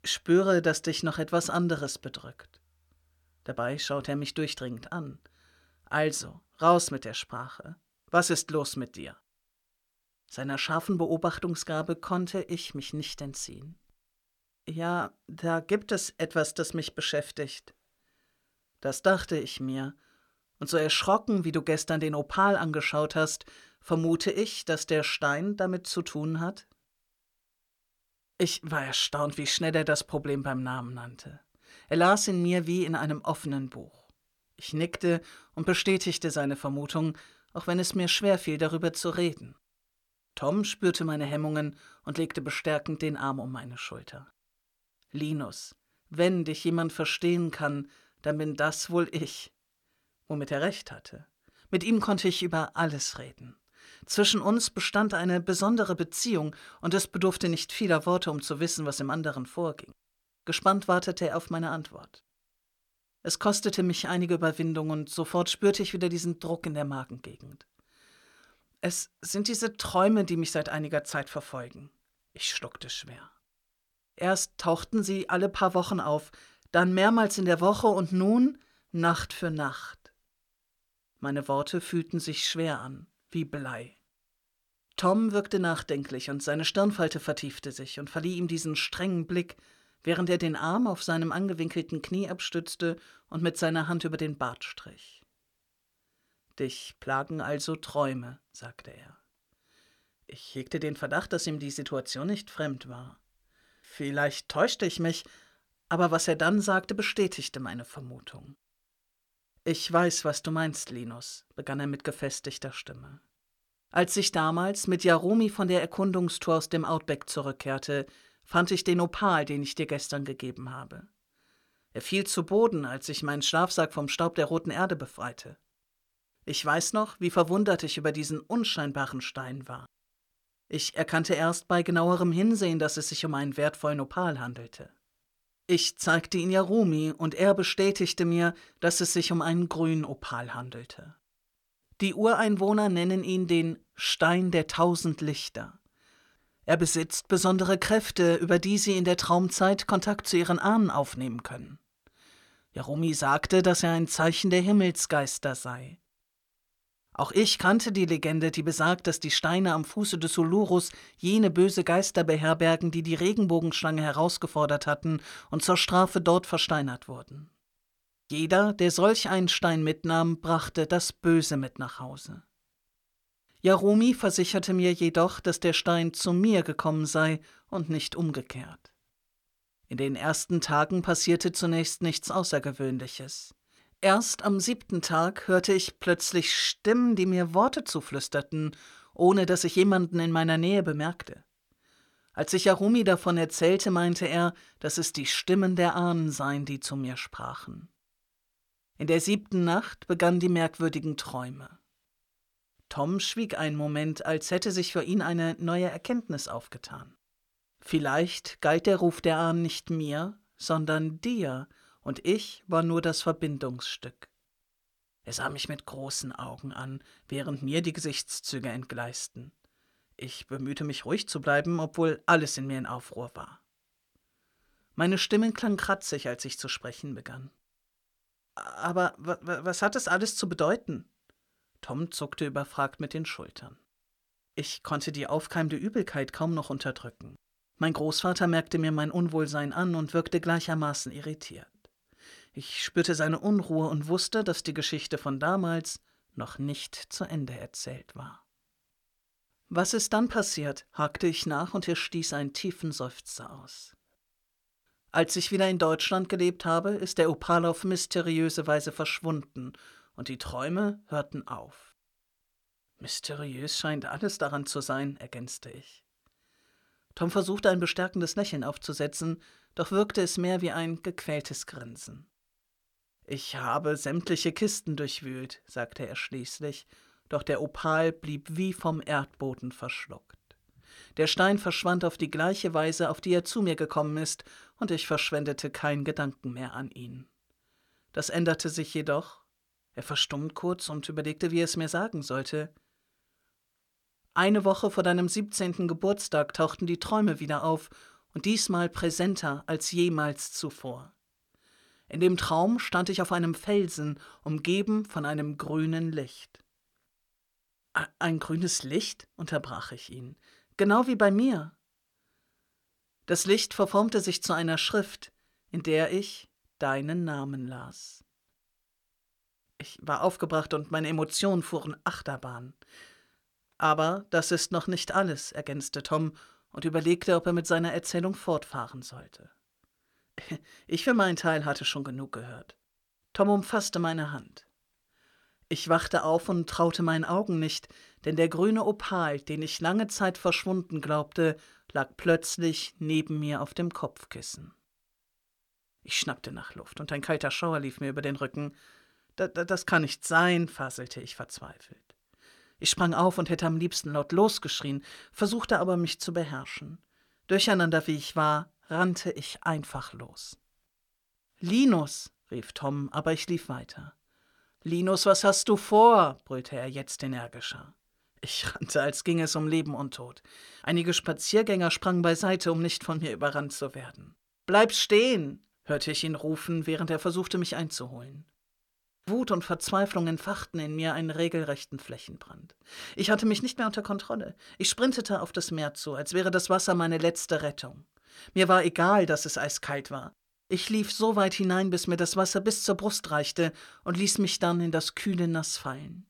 spüre, dass dich noch etwas anderes bedrückt. Dabei schaute er mich durchdringend an. Also, raus mit der Sprache. Was ist los mit dir? Seiner scharfen Beobachtungsgabe konnte ich mich nicht entziehen. Ja, da gibt es etwas, das mich beschäftigt. Das dachte ich mir, und so erschrocken, wie du gestern den Opal angeschaut hast, vermute ich, dass der Stein damit zu tun hat. Ich war erstaunt, wie schnell er das Problem beim Namen nannte. Er las in mir wie in einem offenen Buch. Ich nickte und bestätigte seine Vermutung, auch wenn es mir schwer fiel, darüber zu reden. Tom spürte meine Hemmungen und legte bestärkend den Arm um meine Schulter. Linus, wenn dich jemand verstehen kann, dann bin das wohl ich. Womit er recht hatte. Mit ihm konnte ich über alles reden. Zwischen uns bestand eine besondere Beziehung und es bedurfte nicht vieler Worte, um zu wissen, was im anderen vorging. Gespannt wartete er auf meine Antwort. Es kostete mich einige Überwindung und sofort spürte ich wieder diesen Druck in der Magengegend. Es sind diese Träume, die mich seit einiger Zeit verfolgen. Ich schluckte schwer. Erst tauchten sie alle paar Wochen auf, dann mehrmals in der Woche und nun Nacht für Nacht. Meine Worte fühlten sich schwer an, wie Blei. Tom wirkte nachdenklich, und seine Stirnfalte vertiefte sich und verlieh ihm diesen strengen Blick, während er den Arm auf seinem angewinkelten Knie abstützte und mit seiner Hand über den Bart strich. Dich plagen also Träume, sagte er. Ich hegte den Verdacht, dass ihm die Situation nicht fremd war. Vielleicht täuschte ich mich, aber was er dann sagte, bestätigte meine Vermutung. Ich weiß, was du meinst, Linus, begann er mit gefestigter Stimme. Als ich damals mit Jaromi von der Erkundungstour aus dem Outback zurückkehrte, fand ich den Opal, den ich dir gestern gegeben habe. Er fiel zu Boden, als ich meinen Schlafsack vom Staub der roten Erde befreite. Ich weiß noch, wie verwundert ich über diesen unscheinbaren Stein war. Ich erkannte erst bei genauerem Hinsehen, dass es sich um einen wertvollen Opal handelte. Ich zeigte ihn Jarumi und er bestätigte mir, dass es sich um einen grünen Opal handelte. Die Ureinwohner nennen ihn den Stein der tausend Lichter. Er besitzt besondere Kräfte, über die sie in der Traumzeit Kontakt zu ihren Ahnen aufnehmen können. Jarumi sagte, dass er ein Zeichen der Himmelsgeister sei. Auch ich kannte die Legende, die besagt, dass die Steine am Fuße des Ulurus jene böse Geister beherbergen, die die Regenbogenschlange herausgefordert hatten und zur Strafe dort versteinert wurden. Jeder, der solch einen Stein mitnahm, brachte das Böse mit nach Hause. Yarumi versicherte mir jedoch, dass der Stein zu mir gekommen sei und nicht umgekehrt. In den ersten Tagen passierte zunächst nichts Außergewöhnliches. Erst am siebten Tag hörte ich plötzlich Stimmen, die mir Worte zuflüsterten, ohne dass ich jemanden in meiner Nähe bemerkte. Als ich Yarumi davon erzählte, meinte er, dass es die Stimmen der Ahnen seien, die zu mir sprachen. In der siebten Nacht begannen die merkwürdigen Träume. Tom schwieg einen Moment, als hätte sich für ihn eine neue Erkenntnis aufgetan. Vielleicht galt der Ruf der Ahnen nicht mir, sondern dir. Und ich war nur das Verbindungsstück. Er sah mich mit großen Augen an, während mir die Gesichtszüge entgleisten. Ich bemühte mich ruhig zu bleiben, obwohl alles in mir in Aufruhr war. Meine Stimmen klang kratzig, als ich zu sprechen begann. Aber w- w- was hat das alles zu bedeuten? Tom zuckte überfragt mit den Schultern. Ich konnte die aufkeimende Übelkeit kaum noch unterdrücken. Mein Großvater merkte mir mein Unwohlsein an und wirkte gleichermaßen irritiert. Ich spürte seine Unruhe und wusste, dass die Geschichte von damals noch nicht zu Ende erzählt war. Was ist dann passiert? hakte ich nach und er stieß einen tiefen Seufzer aus. Als ich wieder in Deutschland gelebt habe, ist der Opal auf mysteriöse Weise verschwunden und die Träume hörten auf. Mysteriös scheint alles daran zu sein, ergänzte ich. Tom versuchte ein bestärkendes Lächeln aufzusetzen, doch wirkte es mehr wie ein gequältes Grinsen. Ich habe sämtliche Kisten durchwühlt, sagte er schließlich, doch der Opal blieb wie vom Erdboden verschluckt. Der Stein verschwand auf die gleiche Weise, auf die er zu mir gekommen ist, und ich verschwendete keinen Gedanken mehr an ihn. Das änderte sich jedoch. Er verstummt kurz und überlegte, wie er es mir sagen sollte. Eine Woche vor deinem 17. Geburtstag tauchten die Träume wieder auf, und diesmal präsenter als jemals zuvor. In dem Traum stand ich auf einem Felsen, umgeben von einem grünen Licht. A- ein grünes Licht? unterbrach ich ihn. Genau wie bei mir. Das Licht verformte sich zu einer Schrift, in der ich deinen Namen las. Ich war aufgebracht und meine Emotionen fuhren Achterbahn. Aber das ist noch nicht alles, ergänzte Tom und überlegte, ob er mit seiner Erzählung fortfahren sollte. Ich für meinen Teil hatte schon genug gehört. Tom umfasste meine Hand. Ich wachte auf und traute meinen Augen nicht, denn der grüne Opal, den ich lange Zeit verschwunden glaubte, lag plötzlich neben mir auf dem Kopfkissen. Ich schnappte nach Luft, und ein kalter Schauer lief mir über den Rücken. Das kann nicht sein, faselte ich verzweifelt. Ich sprang auf und hätte am liebsten laut losgeschrien, versuchte aber mich zu beherrschen. Durcheinander, wie ich war, rannte ich einfach los. Linus rief Tom, aber ich lief weiter. Linus, was hast du vor?", brüllte er jetzt energischer. Ich rannte, als ging es um Leben und Tod. Einige Spaziergänger sprangen beiseite, um nicht von mir überrannt zu werden. "Bleib stehen!", hörte ich ihn rufen, während er versuchte, mich einzuholen. Wut und Verzweiflung entfachten in mir einen regelrechten Flächenbrand. Ich hatte mich nicht mehr unter Kontrolle. Ich sprintete auf das Meer zu, als wäre das Wasser meine letzte Rettung. Mir war egal, dass es eiskalt war. Ich lief so weit hinein, bis mir das Wasser bis zur Brust reichte, und ließ mich dann in das kühle Nass fallen.